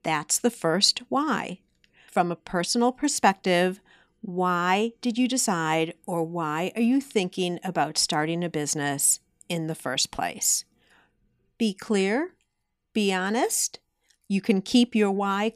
That's the first why. From a personal perspective, why did you decide or why are you thinking about starting a business in the first place? Be clear, be honest. You can keep your why